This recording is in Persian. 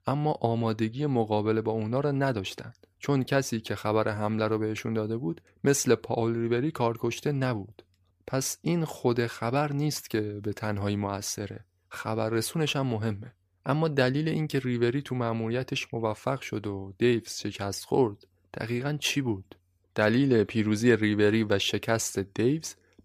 اما آمادگی مقابله با اونا را نداشتند چون کسی که خبر حمله رو بهشون داده بود مثل پاول ریبری کار کشته نبود پس این خود خبر نیست که به تنهایی موثره خبر رسونش هم مهمه اما دلیل اینکه ریوری تو مأموریتش موفق شد و دیوز شکست خورد دقیقا چی بود دلیل پیروزی ریوری و شکست دیوز